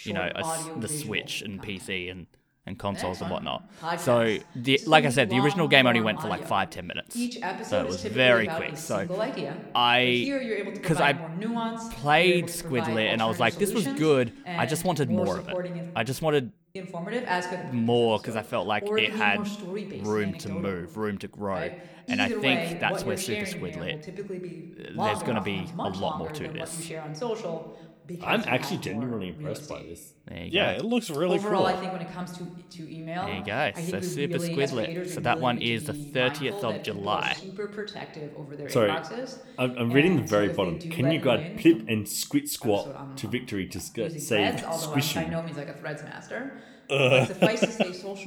you know a, the switch and pc and, and consoles and whatnot so the like i said the original game only went for like 5-10 minutes so it was very quick so i because i played Squid Lit and i was like this was good i just wanted more of it i just wanted more because i felt like it had room to move room to grow and i think that's where super Squid Lit, there's going to be a lot more to this I'm actually genuinely impressed by this. There you yeah, go. it looks really cool. There you go. So, Super Squidlet. So that one is the 30th of July. Sorry, I'm reading the very bottom. Can you guide Plip and Squid Squat to victory to sk- save Squishu? uh.